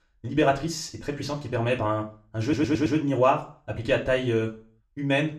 libératrice et très puissante qui permet par un, un jeu de miroir appliqué à taille euh, humaine